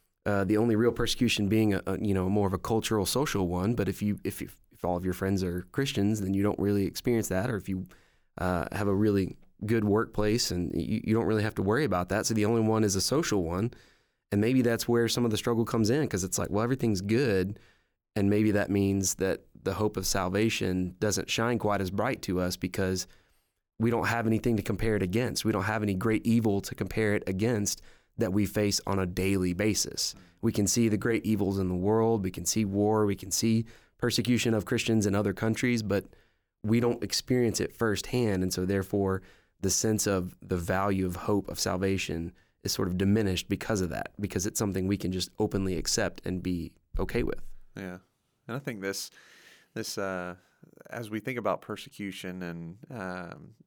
uh, the only real persecution being a, a you know more of a cultural social one but if you if you, if all of your friends are christians then you don't really experience that or if you uh, have a really good workplace and you, you don't really have to worry about that so the only one is a social one and maybe that's where some of the struggle comes in because it's like well everything's good and maybe that means that the hope of salvation doesn't shine quite as bright to us because we don't have anything to compare it against we don't have any great evil to compare it against that we face on a daily basis. We can see the great evils in the world. We can see war. We can see persecution of Christians in other countries, but we don't experience it firsthand. And so, therefore, the sense of the value of hope of salvation is sort of diminished because of that, because it's something we can just openly accept and be okay with. Yeah. And I think this, this, uh, as we think about persecution and,